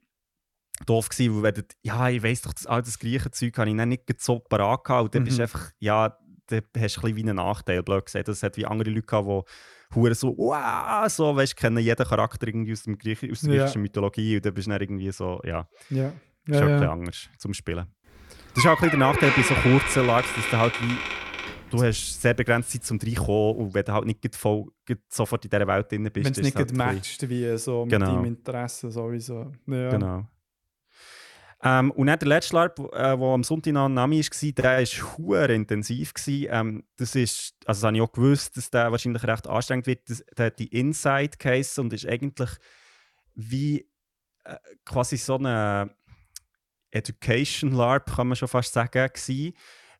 doof, gsi, wo redet. Ja, ich weiss doch das alles griechische Zeug nicht so und dann mhm. du einfach, ja, da Nachteil das hat wie andere Leute, gehabt, wo du so wow, so, ich kenne jeden Charakter irgendwie aus, dem Griech- aus der griechischen ja. Mythologie Mythologie, irgendwie so, ja. ja. ja, ja, halt ja. Ein anders zum spielen. Das ist auch ein der Nachteil bei so kurzen Lives dass du halt wie du hast sehr begrenzt zum und wenn du halt nicht voll, sofort in dieser Welt drin bist, Wenn's ist, nicht, nicht halt machst, klein, wie so mit genau. Interesse sowieso. Ja. Genau. Um, und dann der letzte LARP, der äh, am Sundinan Nami war, der war intensiv. Ähm, das ist, also das habe ich auch gewusst, dass der wahrscheinlich recht anstrengend wird, der hat die Inside Case und ist eigentlich wie äh, quasi so eine Education LARP, kann man schon fast sagen, gewesen,